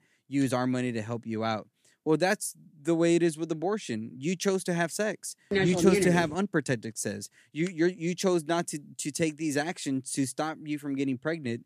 use our money to help you out. Well, that's the way it is with abortion. You chose to have sex. You chose to have unprotected sex. You, you're, you chose not to, to take these actions to stop you from getting pregnant.